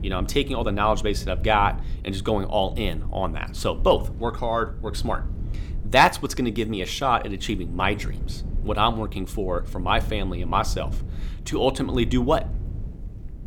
you know i'm taking all the knowledge base that i've got and just going all in on that so both work hard work smart that's what's going to give me a shot at achieving my dreams. What I'm working for for my family and myself to ultimately do what?